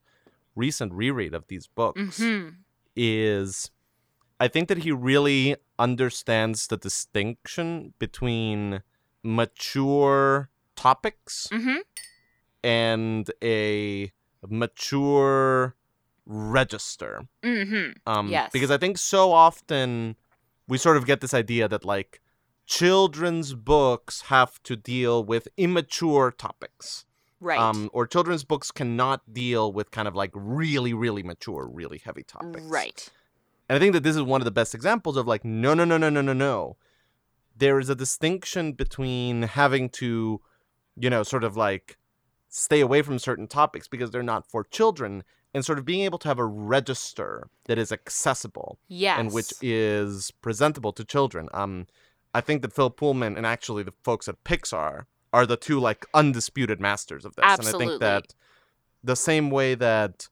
recent reread of these books mm-hmm. is I think that he really understands the distinction between mature topics mm-hmm. and a mature. Register. Mm-hmm. Um, yes, because I think so often we sort of get this idea that like children's books have to deal with immature topics, right? Um, or children's books cannot deal with kind of like really, really mature, really heavy topics, right? And I think that this is one of the best examples of like, no, no, no, no, no, no, no. There is a distinction between having to, you know, sort of like stay away from certain topics because they're not for children. And sort of being able to have a register that is accessible yes. and which is presentable to children. Um, I think that Phil Pullman and actually the folks at Pixar are the two like undisputed masters of this. Absolutely. And I think that the same way that